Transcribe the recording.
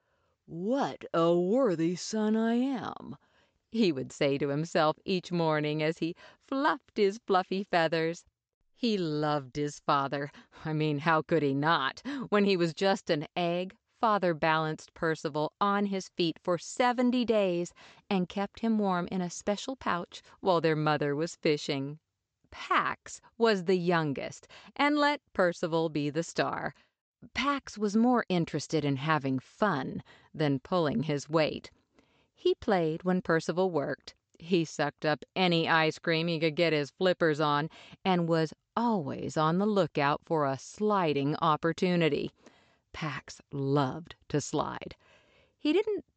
What a worthy son I am! He would say to himself each morning as he fluffed his fluffy feathers. He loved his father. I mean, how could he not? When he was just an egg, father balanced Percival on his feet for seventy days and kept him warm in a special pouch while their mother was fishing. Pax was the youngest, and let Percival be the star. Pax was more interested in having fun than pulling his weight. He played when Percival worked. He sucked up any ice cream he could get his flippers on, and was always on the lookout for a sliding opportunity. Pax loved to slide. He didn't